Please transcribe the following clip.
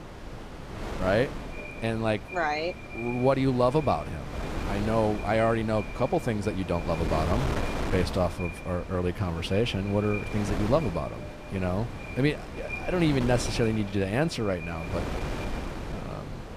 right and like right what do you love about him i know i already know a couple things that you don't love about him based off of our early conversation what are things that you love about them you know i mean i don't even necessarily need you to answer right now but um,